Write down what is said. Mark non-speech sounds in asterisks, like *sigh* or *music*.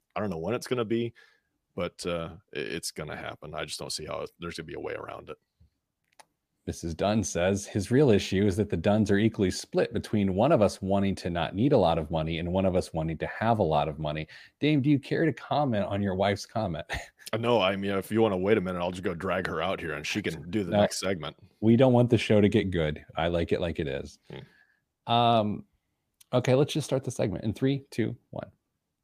I don't know when it's going to be but uh it's going to happen I just don't see how there's going to be a way around it Mrs. Dunn says his real issue is that the Dunns are equally split between one of us wanting to not need a lot of money and one of us wanting to have a lot of money. Dave, do you care to comment on your wife's comment? *laughs* no, I mean, if you want to wait a minute, I'll just go drag her out here and she can do the right. next segment. We don't want the show to get good. I like it like it is. Hmm. Um, okay, let's just start the segment in three, two, one.